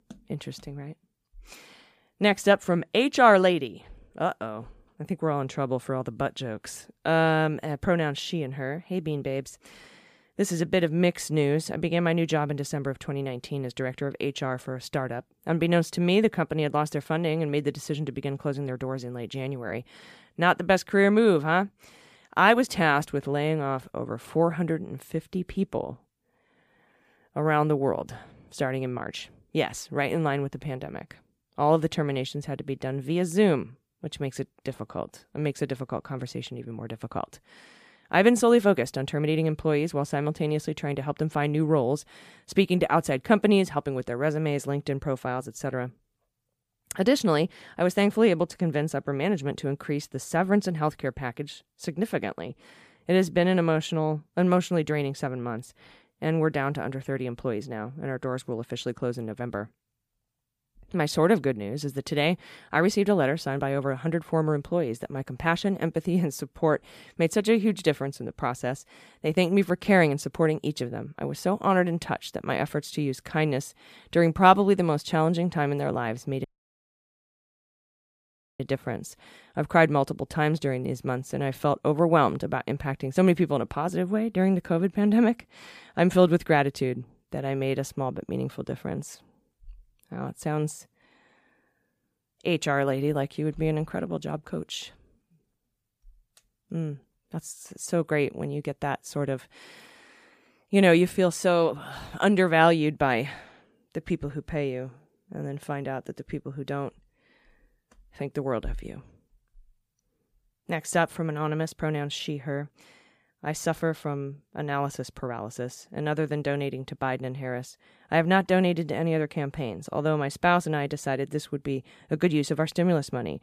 interesting, right? Next up from HR Lady. Uh oh, I think we're all in trouble for all the butt jokes. Um, uh, pronouns she and her. Hey, bean babes. This is a bit of mixed news. I began my new job in December of 2019 as director of HR for a startup. Unbeknownst to me, the company had lost their funding and made the decision to begin closing their doors in late January. Not the best career move, huh? I was tasked with laying off over 450 people around the world starting in March. Yes, right in line with the pandemic. All of the terminations had to be done via Zoom, which makes it difficult. It makes a difficult conversation even more difficult. I've been solely focused on terminating employees while simultaneously trying to help them find new roles, speaking to outside companies, helping with their resumes, LinkedIn profiles, etc. Additionally, I was thankfully able to convince upper management to increase the severance and healthcare package significantly. It has been an emotional, emotionally draining 7 months and we're down to under 30 employees now and our doors will officially close in November. My sort of good news is that today I received a letter signed by over a hundred former employees that my compassion, empathy, and support made such a huge difference in the process. They thanked me for caring and supporting each of them. I was so honored and touched that my efforts to use kindness during probably the most challenging time in their lives made a difference. I've cried multiple times during these months, and I felt overwhelmed about impacting so many people in a positive way during the COVID pandemic. I'm filled with gratitude that I made a small but meaningful difference. Oh well, it sounds HR lady, like you would be an incredible job coach. Mm, that's so great when you get that sort of, you know, you feel so undervalued by the people who pay you and then find out that the people who don't think the world of you. Next up from anonymous pronouns she, her. I suffer from analysis paralysis, and other than donating to Biden and Harris, I have not donated to any other campaigns. Although my spouse and I decided this would be a good use of our stimulus money,